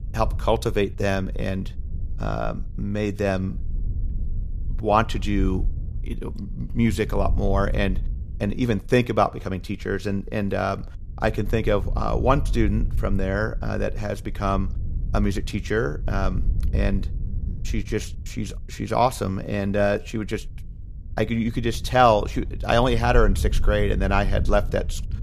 helped cultivate them and um, made them want to do you know, music a lot more and, and even think about becoming teachers and and. Um, I can think of uh, one student from there uh, that has become a music teacher, um, and mm-hmm. she's just she's she's awesome, and uh, she would just I could you could just tell she I only had her in sixth grade, and then I had left that